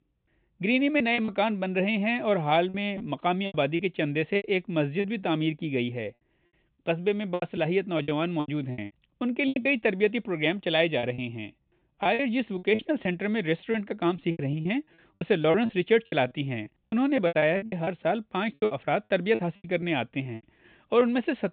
گرینی میں نئے مکان بن رہے ہیں اور حال میں مقامی آبادی کے چندے سے ایک مسجد بھی تعمیر کی گئی ہے قصبے میں باصلاحیت نوجوان موجود ہیں ان کے لیے کئی تربیتی پروگرام چلائے جا رہے ہیں آئر جس ووکیشنل سینٹر میں ریسٹورنٹ کا کام سیکھ رہی ہیں اسے لارنس ریچرڈ چلاتی ہیں انہوں نے بتایا کہ ہر سال پانچ سو افراد تربیت حاصل کرنے آتے ہیں اور ان میں سے